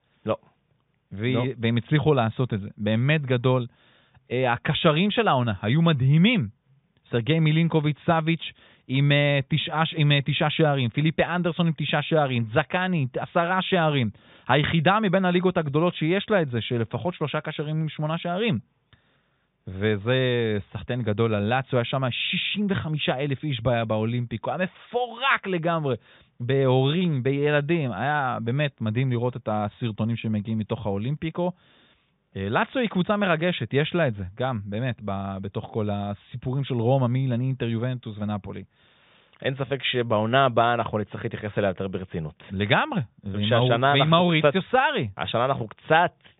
לא. והיא, לא. והם הצליחו לעשות את זה. באמת גדול. הקשרים של העונה היו מדהימים. סרגי מילינקוביץ סביץ', עם uh, תשעה תשע שערים, פיליפה אנדרסון עם תשעה שערים, זקני עם עשרה שערים. היחידה מבין הליגות הגדולות שיש לה את זה, שלפחות שלושה קשרים עם שמונה שערים. וזה סחטיין גדול על לאצו, היה שם 65 אלף איש בעיה באולימפיקו, היה מפורק לגמרי, בהורים, בילדים, היה באמת מדהים לראות את הסרטונים שמגיעים מתוך האולימפיקו. לאצו היא קבוצה מרגשת, יש לה את זה, גם, באמת, ב- בתוך כל הסיפורים של רומא, מילניאנט, אינטר יובנטוס ונפולי. אין ספק שבעונה הבאה אנחנו נצטרך להתייחס אליה יותר ברצינות. לגמרי, ועם מאוריציו סארי. השנה אנחנו קצת,